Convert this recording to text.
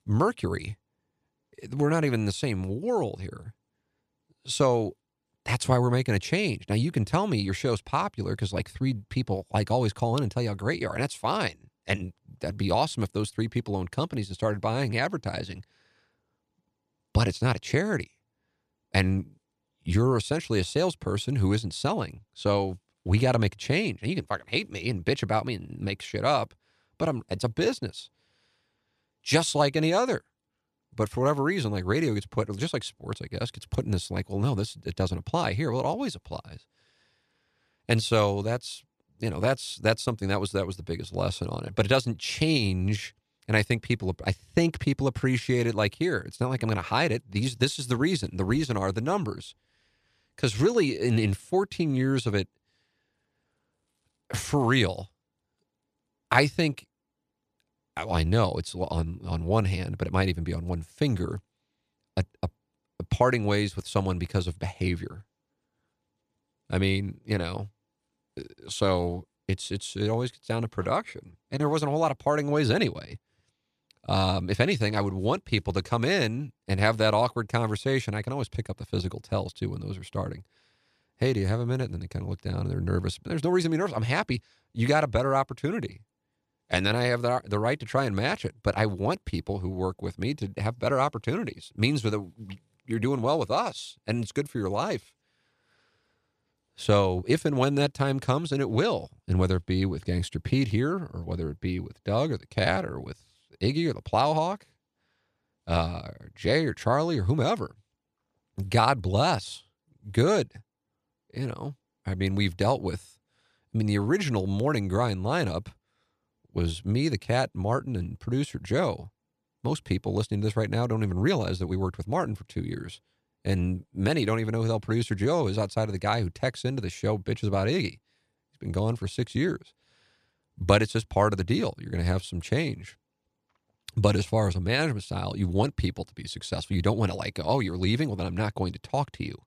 Mercury. We're not even in the same world here. So that's why we're making a change. Now you can tell me your show's popular because like three people like always call in and tell you how great you are, and that's fine. And that'd be awesome if those three people owned companies and started buying advertising. But it's not a charity. And you're essentially a salesperson who isn't selling. So we gotta make a change. And you can fucking hate me and bitch about me and make shit up, but I'm it's a business. Just like any other. But for whatever reason, like radio gets put, just like sports, I guess, gets put in this like, well, no, this it doesn't apply here. Well, it always applies. And so that's you know that's that's something that was that was the biggest lesson on it. But it doesn't change, and I think people I think people appreciate it. Like here, it's not like I'm going to hide it. These this is the reason. The reason are the numbers, because really in in 14 years of it, for real. I think, well, I know it's on on one hand, but it might even be on one finger, a, a, a parting ways with someone because of behavior. I mean, you know so it's it's it always gets down to production and there wasn't a whole lot of parting ways anyway um, if anything i would want people to come in and have that awkward conversation i can always pick up the physical tells too when those are starting hey do you have a minute and then they kind of look down and they're nervous there's no reason to be nervous i'm happy you got a better opportunity and then i have the, the right to try and match it but i want people who work with me to have better opportunities it means that you're doing well with us and it's good for your life so, if and when that time comes, and it will, and whether it be with gangster Pete here, or whether it be with Doug or the cat or with Iggy or the Plowhawk uh, or Jay or Charlie or whomever, God bless, Good. You know, I mean, we've dealt with, I mean, the original morning grind lineup was me, the cat, Martin, and producer Joe. Most people listening to this right now don't even realize that we worked with Martin for two years. And many don't even know who the producer Joe is outside of the guy who texts into the show, bitches about Iggy. He's been gone for six years, but it's just part of the deal. You're going to have some change. But as far as a management style, you want people to be successful. You don't want to like, oh, you're leaving. Well, then I'm not going to talk to you.